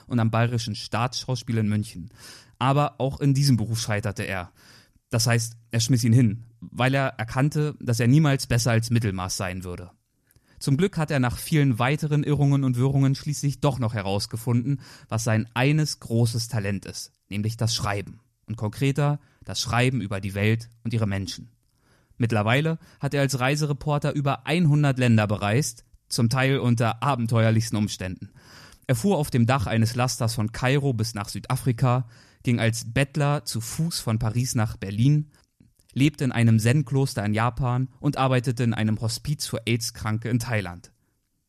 und am Bayerischen Staatsschauspiel in München. Aber auch in diesem Beruf scheiterte er. Das heißt, er schmiss ihn hin, weil er erkannte, dass er niemals besser als Mittelmaß sein würde. Zum Glück hat er nach vielen weiteren Irrungen und Wirrungen schließlich doch noch herausgefunden, was sein eines großes Talent ist, nämlich das Schreiben. Und konkreter, das Schreiben über die Welt und ihre Menschen. Mittlerweile hat er als Reisereporter über 100 Länder bereist, zum Teil unter abenteuerlichsten Umständen. Er fuhr auf dem Dach eines Lasters von Kairo bis nach Südafrika, ging als Bettler zu Fuß von Paris nach Berlin, lebte in einem Zen-Kloster in Japan und arbeitete in einem Hospiz für AIDS-Kranke in Thailand.